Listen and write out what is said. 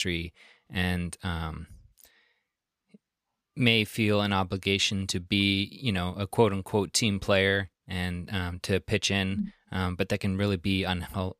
and um, may feel an obligation to be, you know, a quote unquote team player and um, to pitch in. Mm-hmm. Um, but that can really be un-